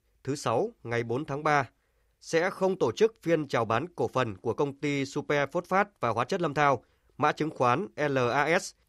thứ Sáu ngày 4 tháng 3, sẽ không tổ chức phiên chào bán cổ phần của công ty Super Phốt Phát và Hóa chất Lâm Thao, mã chứng khoán LAS